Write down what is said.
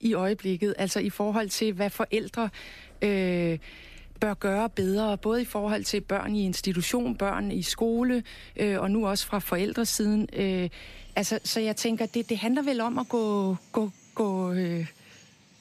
i øjeblikket, altså i forhold til, hvad forældre øh, bør gøre bedre, både i forhold til børn i institution, børn i skole øh, og nu også fra forældresiden. Øh, altså, så jeg tænker, det, det handler vel om at gå, gå, gå